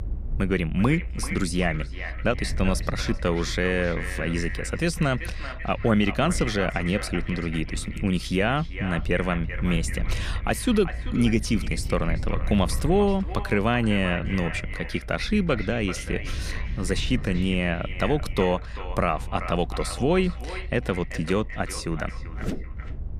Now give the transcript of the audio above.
Мы говорим «мы» с друзьями, да, то есть это у нас прошито уже в языке. Соответственно, у американцев же они абсолютно другие, то есть у них «я» на первом месте. Отсюда негативные стороны этого – кумовство, покрывание, ну, в общем, каких-то ошибок, да, если защита не того, кто прав, а того, кто свой, это вот идет отсюда.